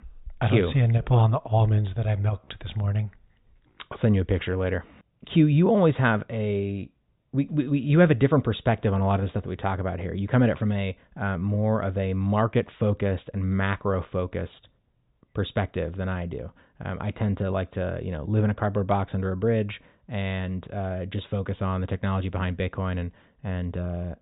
Q, I don't see a nipple on the almonds that I milked this morning. I'll send you a picture later. Q, you always have a, we, we, we you have a different perspective on a lot of the stuff that we talk about here. You come at it from a uh, more of a market focused and macro focused perspective than I do. Um, I tend to like to, you know, live in a cardboard box under a bridge and uh, just focus on the technology behind Bitcoin and and